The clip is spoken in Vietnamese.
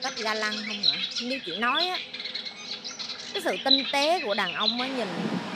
cách ga lăng không nữa như chị nói á cái sự tinh tế của đàn ông á nhìn